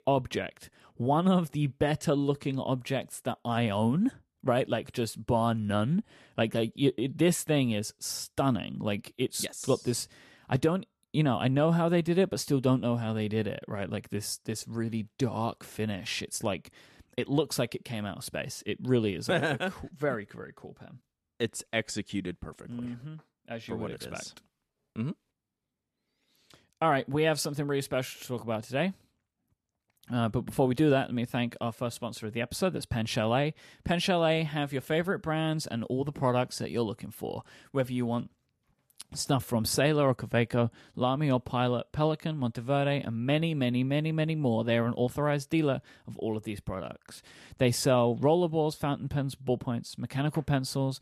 object, one of the better looking objects that I own, right? Like just bar none. Like like it, it, this thing is stunning. Like it's got yes. this. I don't, you know, I know how they did it, but still don't know how they did it, right? Like this, this really dark finish. It's like it looks like it came out of space. It really is like a, a cool, very, very cool pen. It's executed perfectly mm-hmm. as you would what expect. Alright, we have something really special to talk about today. Uh, but before we do that, let me thank our first sponsor of the episode, that's Penchalet. Pen have your favorite brands and all the products that you're looking for, whether you want Stuff from Sailor or Koveco, Lamy or Pilot, Pelican, Monteverde, and many, many, many, many more. They are an authorized dealer of all of these products. They sell rollerballs, fountain pens, ballpoints, mechanical pencils,